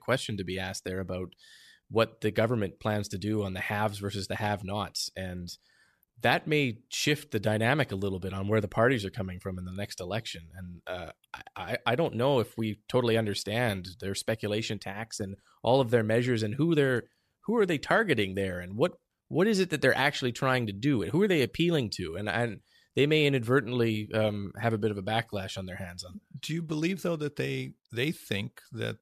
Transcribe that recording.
question to be asked there about. What the government plans to do on the haves versus the have-nots, and that may shift the dynamic a little bit on where the parties are coming from in the next election. And uh, I, I don't know if we totally understand their speculation tax and all of their measures and who they're who are they targeting there, and what, what is it that they're actually trying to do, and who are they appealing to, and and they may inadvertently um, have a bit of a backlash on their hands. On that. do you believe though that they, they think that